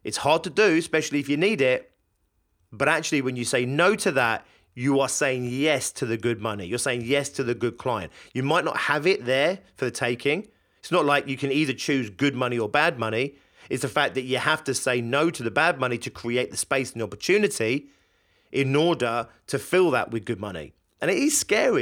It's hard to do, especially if you need it. But actually, when you say no to that, you are saying yes to the good money. You're saying yes to the good client. You might not have it there for the taking. It's not like you can either choose good money or bad money. It's the fact that you have to say no to the bad money to create the space and the opportunity in order to fill that with good money. And it is scary.